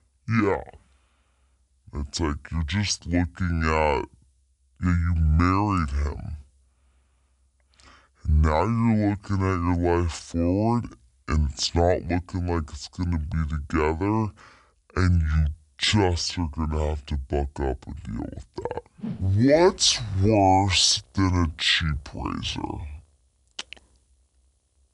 Yeah. It's like, you're just looking at, yeah, you married him. Now you're looking at your life forward and it's not looking like it's gonna to be together and you just are gonna to have to buck up and deal with that. What's worse than a cheap razor?